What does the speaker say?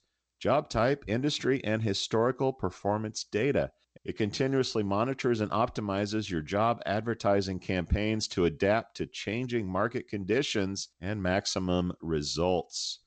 Job type, industry, and historical performance data. It continuously monitors and optimizes your job advertising campaigns to adapt to changing market conditions and maximum results.